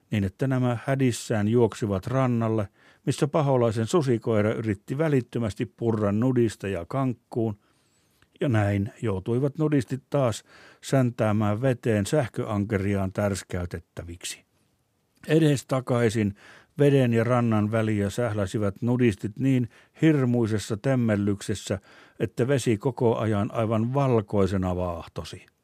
niin, että nämä hädissään juoksivat rannalle, missä paholaisen susikoira yritti välittömästi purran nudista ja kankkuun, ja näin joutuivat nudistit taas säntäämään veteen sähköankeriaan tärskäytettäviksi. Edes takaisin veden ja rannan väliä sähläsivät nudistit niin hirmuisessa temmellyksessä, että vesi koko ajan aivan valkoisena vaahtosi.